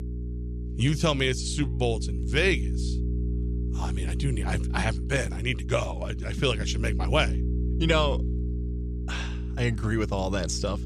You tell me it's the Super Bowl, it's in Vegas. I mean, I do need, I've, I haven't been. I need to go. I, I feel like I should make my way. You know, I agree with all that stuff.